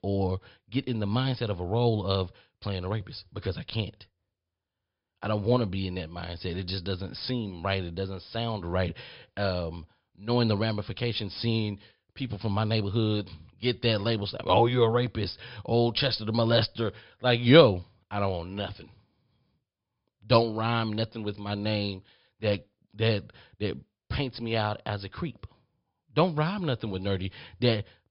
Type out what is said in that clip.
or get in the mindset of a role of playing a rapist because I can't. I don't want to be in that mindset. It just doesn't seem right. It doesn't sound right. Um, Knowing the ramifications, seeing people from my neighborhood get that label stuff, oh, you're a rapist, old oh, Chester the molester. Like, yo, I don't want nothing. Don't rhyme nothing with my name that, that, that. Paints me out as a creep. Don't rhyme nothing with nerdy. That